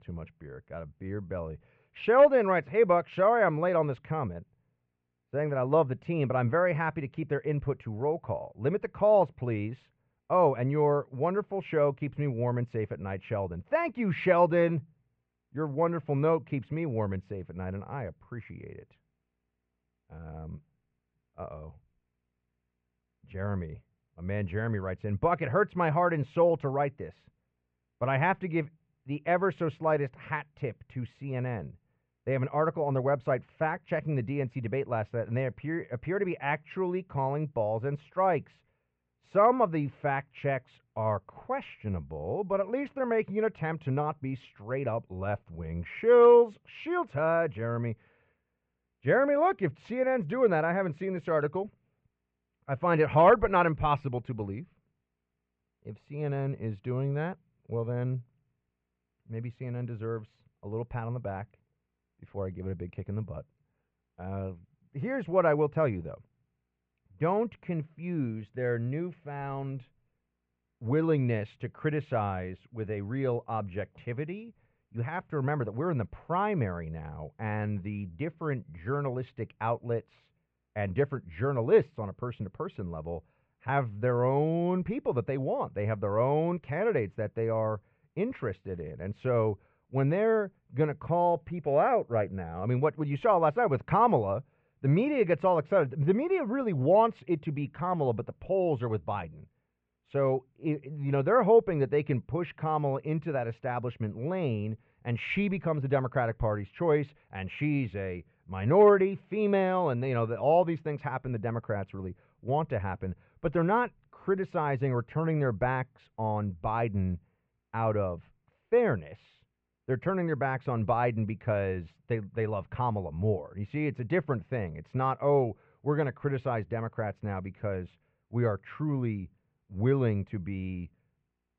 too much beer. Got a beer belly. Sheldon writes, "Hey, Buck, sorry I'm late on this comment, saying that I love the team, but I'm very happy to keep their input to roll call. Limit the calls, please. Oh, and your wonderful show keeps me warm and safe at night, Sheldon. Thank you, Sheldon." Your wonderful note keeps me warm and safe at night, and I appreciate it. Um, uh oh. Jeremy, my man Jeremy writes in Buck, it hurts my heart and soul to write this, but I have to give the ever so slightest hat tip to CNN. They have an article on their website fact checking the DNC debate last night, and they appear, appear to be actually calling balls and strikes. Some of the fact checks are questionable, but at least they're making an attempt to not be straight-up left-wing shills. Shields, hi, Jeremy. Jeremy, look, if CNN's doing that, I haven't seen this article. I find it hard, but not impossible, to believe. If CNN is doing that, well, then maybe CNN deserves a little pat on the back before I give it a big kick in the butt. Uh, here's what I will tell you, though. Don't confuse their newfound willingness to criticize with a real objectivity. You have to remember that we're in the primary now, and the different journalistic outlets and different journalists on a person to person level have their own people that they want. They have their own candidates that they are interested in. And so when they're going to call people out right now, I mean, what you saw last night with Kamala. The media gets all excited. The media really wants it to be Kamala, but the polls are with Biden. So, you know, they're hoping that they can push Kamala into that establishment lane and she becomes the Democratic Party's choice and she's a minority female. And, you know, all these things happen the Democrats really want to happen. But they're not criticizing or turning their backs on Biden out of fairness. They're turning their backs on Biden because they, they love Kamala more. You see, it's a different thing. It's not, oh, we're gonna criticize Democrats now because we are truly willing to be